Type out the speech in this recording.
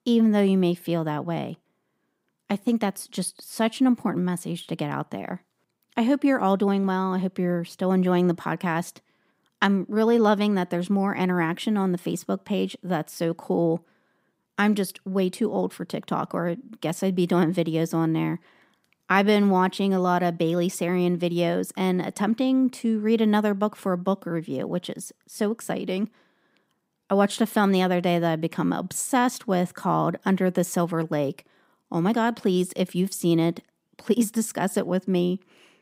even though you may feel that way. I think that's just such an important message to get out there. I hope you're all doing well. I hope you're still enjoying the podcast. I'm really loving that there's more interaction on the Facebook page. That's so cool. I'm just way too old for TikTok, or I guess I'd be doing videos on there. I've been watching a lot of Bailey Sarian videos and attempting to read another book for a book review, which is so exciting. I watched a film the other day that I've become obsessed with called Under the Silver Lake. Oh my God, please, if you've seen it, please discuss it with me.